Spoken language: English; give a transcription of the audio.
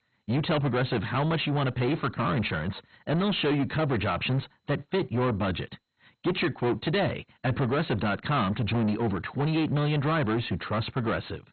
You tell Progressive how much you want to pay for car insurance, and they'll show you coverage options that fit your budget. Get your quote today at progressive.com to join the over 28 million drivers who trust Progressive.